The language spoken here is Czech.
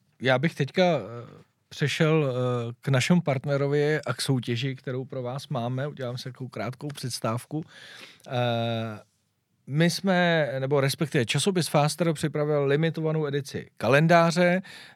já bych teďka přešel k našem partnerovi a k soutěži, kterou pro vás máme, udělám se takovou krátkou předstávku. My jsme, nebo respektive časopis Faster připravil limitovanou edici kalendáře.